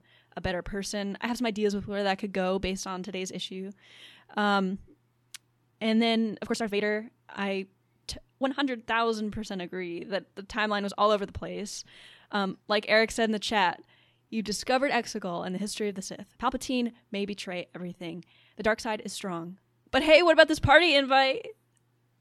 a better person. I have some ideas of where that could go based on today's issue, um, and then of course Darth Vader. I 100,000% agree that the timeline was all over the place. Um, like Eric said in the chat, you discovered Exegol and the history of the Sith. Palpatine may betray everything. The dark side is strong. But hey, what about this party invite?